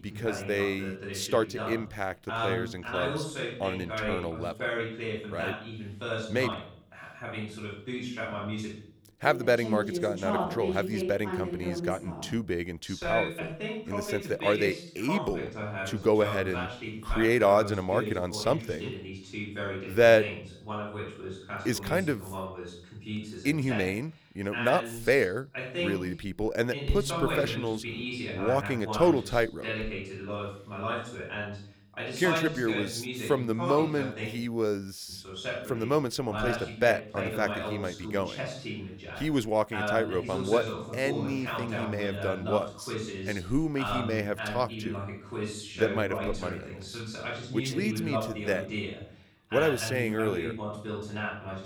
because they start to impact the players and clubs on an internal level, right? Maybe. Have the betting markets gotten out of control? Have these betting companies gotten too big and too powerful in the sense that are they able to go ahead and create odds in a market on something that is kind of inhumane, you know, not fair really to people and that puts professionals walking a total tightrope. Kieran Trippier was from the moment he was from the moment someone placed a bet on the fact that he might be going, he was walking a tightrope on what anything he may have done was and who may he may have talked to that might have put money on this, which leads me to then. What I was saying earlier,